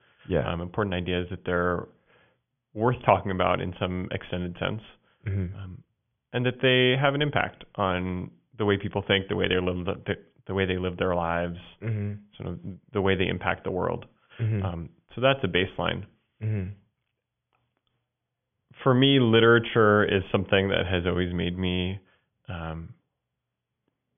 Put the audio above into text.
Yeah, um, important ideas that they're worth talking about in some extended sense, mm-hmm. um, and that they have an impact on the way people think, the way they live, the, the way they live their lives, mm-hmm. sort of the way they impact the world. Mm-hmm. Um, so that's a baseline. Mm-hmm for me literature is something that has always made me um,